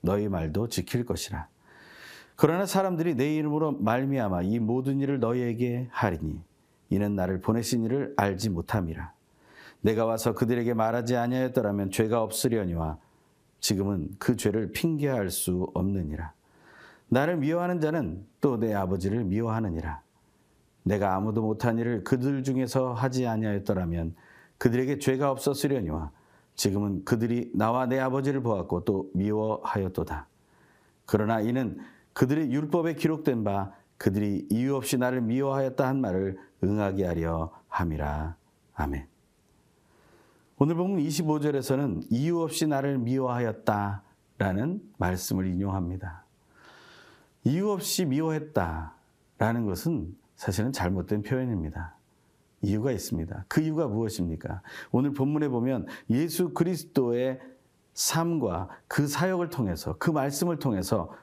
너희 말도 지킬 것이라. 그러나 사람들이 내 이름으로 말미암아 이 모든 일을 너희에게 하리니 이는 나를 보내신 일을 알지 못함이라 내가 와서 그들에게 말하지 아니하였더라면 죄가 없으려니와 지금은 그 죄를 핑계할 수 없느니라. 나를 미워하는 자는 또내 아버지를 미워하느니라. 내가 아무도 못한 일을 그들 중에서 하지 아니하였더라면 그들에게 죄가 없었으려니와 지금은 그들이 나와 내 아버지를 보았고 또 미워하였도다. 그러나 이는 그들의 율법에 기록된 바 그들이 이유 없이 나를 미워하였다 한 말을 응하게 하려 함이라. 아멘. 오늘 본문 25절에서는 이유 없이 나를 미워하였다 라는 말씀을 인용합니다. 이유 없이 미워했다 라는 것은 사실은 잘못된 표현입니다. 이유가 있습니다. 그 이유가 무엇입니까? 오늘 본문에 보면 예수 그리스도의 삶과 그 사역을 통해서 그 말씀을 통해서